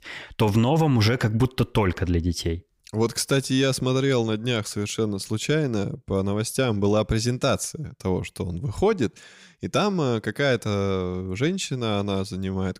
то в новом уже как будто только для детей. Вот, кстати, я смотрел на днях совершенно случайно, по новостям была презентация того, что он выходит, и там какая-то женщина, она занимает